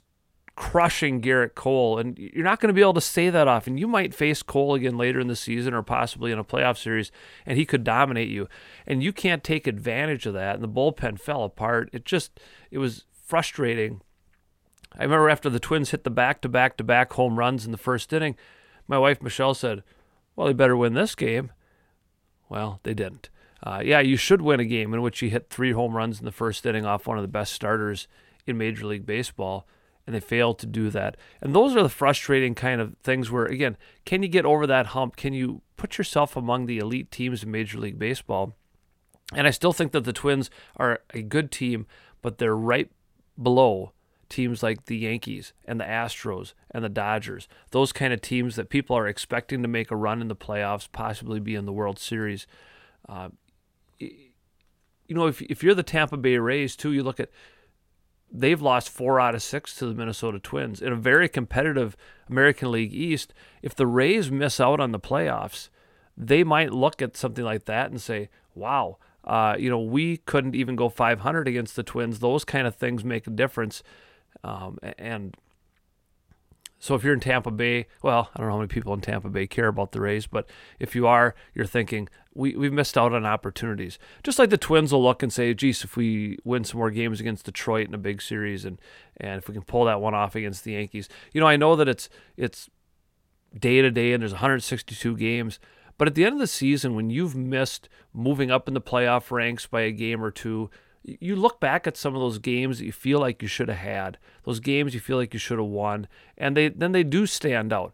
Crushing Garrett Cole. And you're not going to be able to say that often. You might face Cole again later in the season or possibly in a playoff series, and he could dominate you. And you can't take advantage of that. And the bullpen fell apart. It just, it was frustrating. I remember after the Twins hit the back to back to back home runs in the first inning, my wife, Michelle, said, Well, he better win this game. Well, they didn't. Uh, yeah, you should win a game in which he hit three home runs in the first inning off one of the best starters in Major League Baseball. And they failed to do that, and those are the frustrating kind of things. Where again, can you get over that hump? Can you put yourself among the elite teams in Major League Baseball? And I still think that the Twins are a good team, but they're right below teams like the Yankees and the Astros and the Dodgers. Those kind of teams that people are expecting to make a run in the playoffs, possibly be in the World Series. Uh, you know, if if you're the Tampa Bay Rays too, you look at. They've lost four out of six to the Minnesota Twins in a very competitive American League East. If the Rays miss out on the playoffs, they might look at something like that and say, wow, uh, you know, we couldn't even go 500 against the Twins. Those kind of things make a difference. Um, And. So if you're in Tampa Bay, well, I don't know how many people in Tampa Bay care about the Rays, but if you are, you're thinking, "We have missed out on opportunities." Just like the Twins will look and say, "Geez, if we win some more games against Detroit in a big series and and if we can pull that one off against the Yankees." You know, I know that it's it's day to day and there's 162 games, but at the end of the season when you've missed moving up in the playoff ranks by a game or two, you look back at some of those games that you feel like you should have had, those games you feel like you should have won, and they then they do stand out.